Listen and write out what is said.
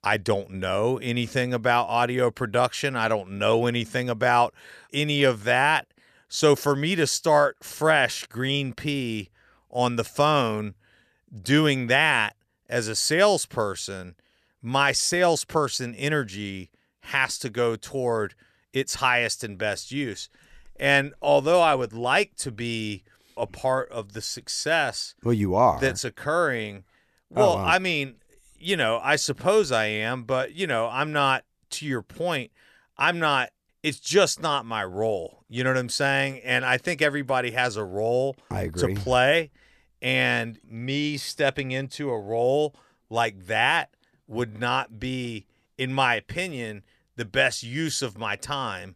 I don't know anything about audio production, I don't know anything about any of that. So for me to start fresh green pea on the phone, doing that as a salesperson my salesperson energy has to go toward its highest and best use and although i would like to be a part of the success well you are that's occurring well, oh, well i mean you know i suppose i am but you know i'm not to your point i'm not it's just not my role you know what i'm saying and i think everybody has a role I agree. to play and me stepping into a role like that would not be in my opinion the best use of my time